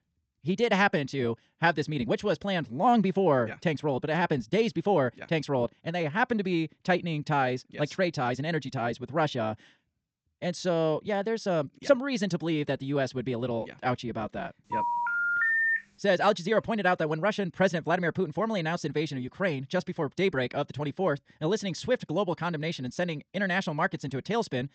he did happen to have this meeting, which was planned long before yeah. tanks rolled, but it happens days before yeah. tanks rolled. And they happen to be tightening ties, yes. like trade ties and energy ties with Russia. And so, yeah, there's um, yeah. some reason to believe that the US would be a little yeah. ouchy about that. Yep says Al Jazeera pointed out that when Russian President Vladimir Putin formally announced the invasion of Ukraine just before daybreak of the twenty fourth, eliciting swift global condemnation and sending international markets into a tailspin,